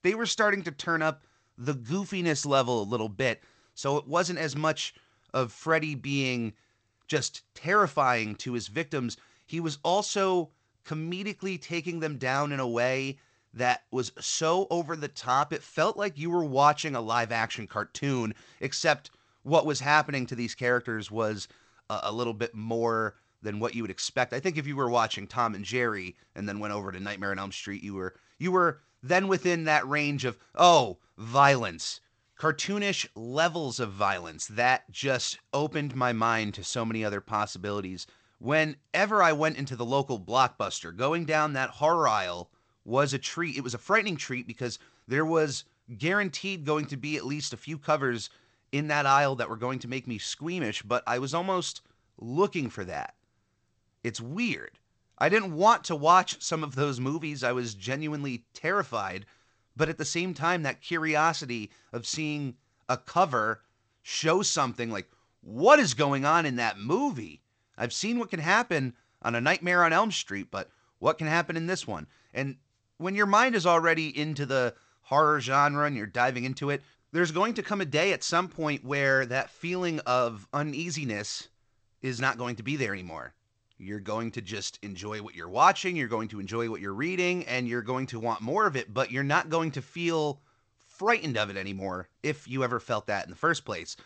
they were starting to turn up the goofiness level a little bit. So it wasn't as much of Freddy being just terrifying to his victims he was also comedically taking them down in a way that was so over the top it felt like you were watching a live action cartoon except what was happening to these characters was a, a little bit more than what you would expect i think if you were watching tom and jerry and then went over to nightmare on elm street you were you were then within that range of oh violence Cartoonish levels of violence that just opened my mind to so many other possibilities. Whenever I went into the local blockbuster, going down that horror aisle was a treat. It was a frightening treat because there was guaranteed going to be at least a few covers in that aisle that were going to make me squeamish, but I was almost looking for that. It's weird. I didn't want to watch some of those movies, I was genuinely terrified. But at the same time, that curiosity of seeing a cover shows something like, what is going on in that movie? I've seen what can happen on A Nightmare on Elm Street, but what can happen in this one? And when your mind is already into the horror genre and you're diving into it, there's going to come a day at some point where that feeling of uneasiness is not going to be there anymore. You're going to just enjoy what you're watching, you're going to enjoy what you're reading, and you're going to want more of it, but you're not going to feel frightened of it anymore if you ever felt that in the first place.